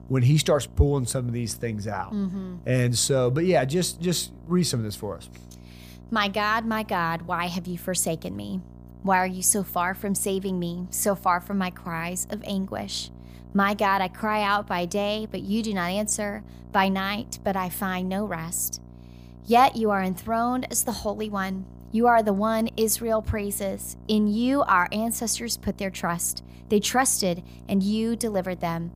when he starts pulling some of these things out. Mm-hmm. And so, but yeah, just just read some of this for us. My God, my God, why have you forsaken me? Why are you so far from saving me, so far from my cries of anguish? My God, I cry out by day, but you do not answer; by night, but I find no rest. Yet you are enthroned as the holy one. You are the one Israel praises. In you, our ancestors put their trust. They trusted and you delivered them.